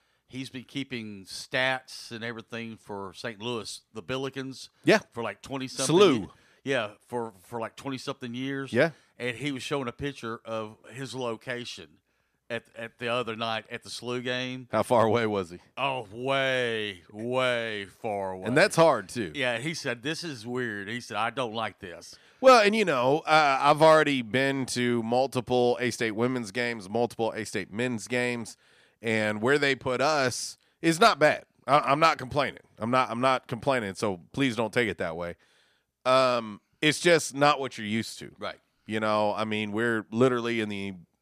He's been keeping stats and everything for St. Louis, the Billikens. Yeah, for like twenty something. Slough. Yeah, for for like twenty something years. Yeah, and he was showing a picture of his location. At, at the other night at the Slu game, how far away was he? Oh, way, way far away, and that's hard too. Yeah, he said this is weird. He said I don't like this. Well, and you know uh, I've already been to multiple A State women's games, multiple A State men's games, and where they put us is not bad. I- I'm not complaining. I'm not. I'm not complaining. So please don't take it that way. Um, it's just not what you're used to, right? You know, I mean, we're literally in the